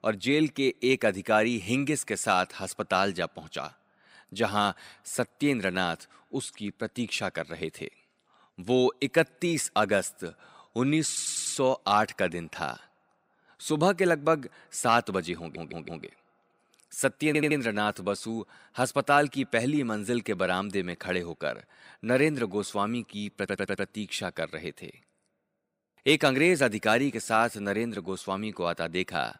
और जेल के एक अधिकारी हिंगिस के साथ अस्पताल जा पहुंचा, जहां सत्येंद्र उसकी प्रतीक्षा कर रहे थे वो 31 अगस्त 1908 का दिन था सुबह के लगभग सात बजे होंगे सत्येंद्र नाथ बसु हस्पताल की पहली मंजिल के बरामदे में खड़े होकर नरेंद्र गोस्वामी की प्रतीक्षा कर रहे थे एक अंग्रेज अधिकारी के साथ नरेंद्र गोस्वामी को आता देखा